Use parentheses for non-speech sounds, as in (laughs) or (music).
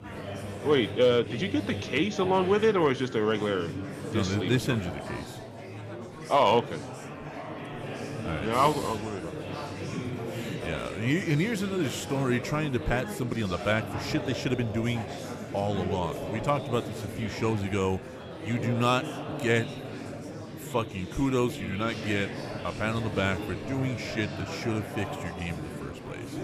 Wait, uh, did you get the case along with it or is just a regular? No, they they sent you something? the case. Oh, okay. All right. Yeah, I was, I was worried about that. (laughs) yeah, and here's another story trying to pat somebody on the back for shit they should have been doing all along. We talked about this a few shows ago. You do not get fucking kudos. You do not get a pat on the back for doing shit that should have fixed your game in the first place.